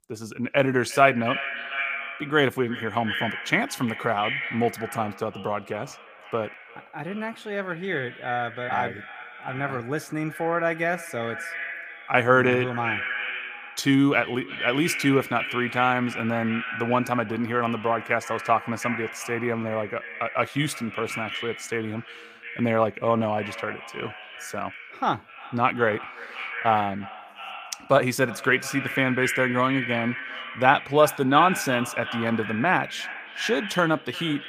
This is an editor's side note. Be great if we didn't hear homophobic home, chants from the crowd multiple times throughout the broadcast, but I didn't actually ever hear it. Uh, but I, I, I'm never yeah. listening for it, I guess. So it's I heard who it. Who am I? Two at least, at least two, if not three times, and then the one time I didn't hear it on the broadcast. I was talking to somebody at the stadium, and they're like a, a Houston person actually at the stadium. And they're like, oh no, I just heard it too. So, huh, not great. Um, but he said it's great to see the fan base there growing again. That plus the nonsense at the end of the match should turn up the heat